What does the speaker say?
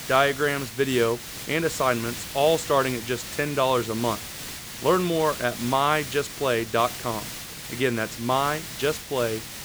diagrams, video, and assignments, all starting at just $10 a month. Learn more at myjustplay.com. Again, that's